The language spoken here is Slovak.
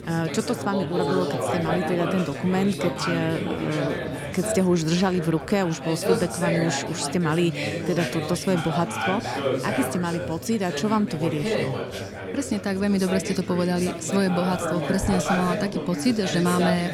čo to s vami urobilo, keď ste mali teda ten dokument, keď, keď, ste ho už držali v ruke, už bol sfeedbackovaný, už, už ste mali teda to, to svoje bohatstvo. Aký ste mali pocit a čo vám to vyriešilo? Presne tak, veľmi dobre ste to povedali, svoje bohatstvo. Presne som mala taký pocit, že máme